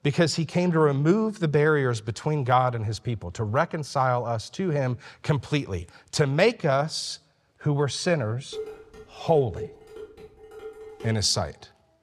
because he came to remove the barriers between God and his people, to reconcile us to him completely, to make us who were sinners holy in his sight.